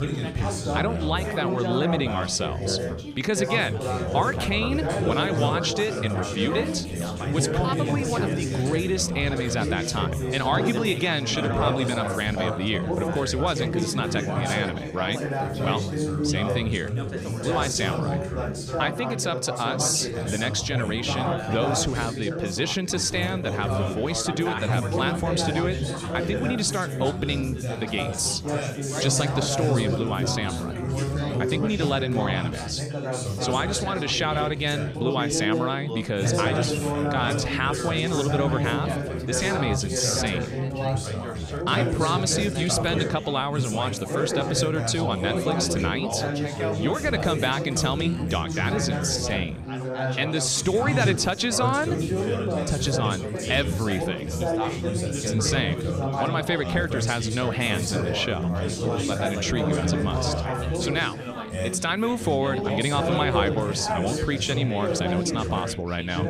I don't like that we're limiting ourselves. Because again, Arcane, when I watched it and reviewed it, was probably one of the greatest animes at that time. And arguably, again, should have probably been up for anime of the year. But of course it wasn't because it's not technically an anime, right? Well, same thing here Blue Eye Samurai. I think it's up to us, the next generation, those who have the position to stand, that have the voice to do it, that have platforms to do it. I think we need to start opening the gates. Just like the story in Blue Eye Samurai. I think we need to let in more animes. So I just wanted to shout out again Blue Eye Samurai because I just got halfway in, a little bit over half. This anime is insane. I promise you, if you spend a couple hours and watch the first episode or two on Netflix tonight, you're going to come back and tell me, dog, that is insane. And the story that it touches on touches on everything. It's insane. One of my favorite characters has no hands in this show let that intrigue you as it must so now it's time to move forward i'm getting off of my high horse i won't preach anymore because i know it's not possible right now